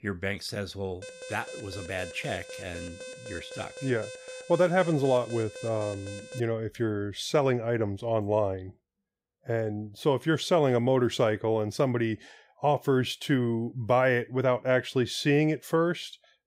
your bank says, well, that was a bad check and you're stuck. Yeah. well, that happens a lot with um, you know if you're selling items online. and so if you're selling a motorcycle and somebody offers to buy it without actually seeing it first,